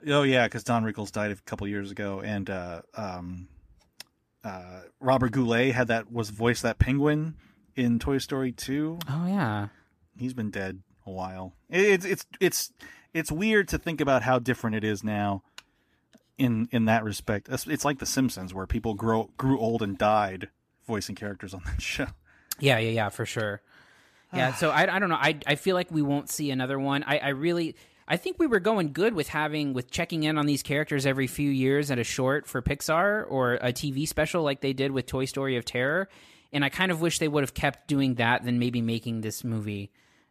Oh yeah, because Don Rickles died a couple years ago, and uh, um, uh, Robert Goulet had that was voiced that penguin in Toy Story two. Oh yeah, he's been dead a while. It, it's it's it's it's weird to think about how different it is now in, in that respect. it's like the simpsons where people grow, grew old and died voicing characters on that show yeah yeah yeah for sure yeah uh, so I, I don't know i I feel like we won't see another one I, I really i think we were going good with having with checking in on these characters every few years at a short for pixar or a tv special like they did with toy story of terror and i kind of wish they would have kept doing that than maybe making this movie.